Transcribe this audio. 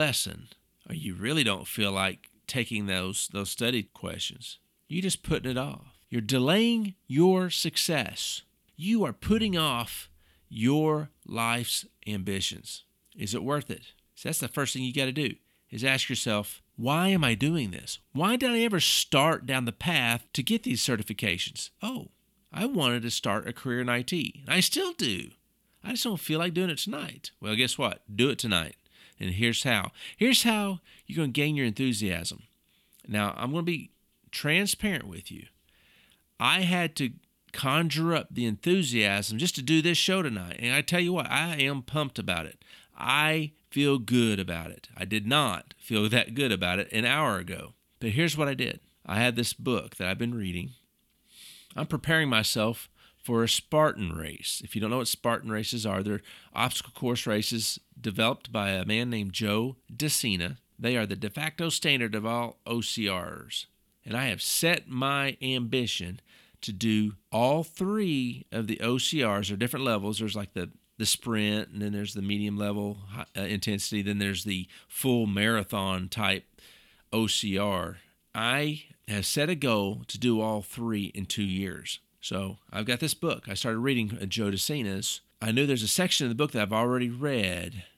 or you really don't feel like taking those those study questions. You are just putting it off. You're delaying your success. You are putting off your life's ambitions. Is it worth it? So that's the first thing you got to do is ask yourself. Why am I doing this? Why did I ever start down the path to get these certifications? Oh, I wanted to start a career in IT. I still do. I just don't feel like doing it tonight. Well, guess what? Do it tonight. And here's how. Here's how you're going to gain your enthusiasm. Now, I'm going to be transparent with you. I had to. Conjure up the enthusiasm just to do this show tonight. And I tell you what, I am pumped about it. I feel good about it. I did not feel that good about it an hour ago. But here's what I did I had this book that I've been reading. I'm preparing myself for a Spartan race. If you don't know what Spartan races are, they're obstacle course races developed by a man named Joe Decina. They are the de facto standard of all OCRs. And I have set my ambition. To do all three of the OCRs or different levels, there's like the, the sprint, and then there's the medium level high, uh, intensity, then there's the full marathon type OCR. I have set a goal to do all three in two years. So I've got this book. I started reading uh, Joe Decena's. I know there's a section of the book that I've already read